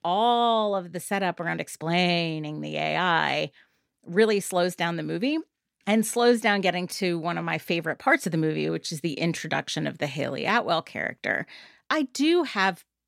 all of the setup around explaining the ai really slows down the movie and slows down getting to one of my favorite parts of the movie which is the introduction of the haley atwell character i do have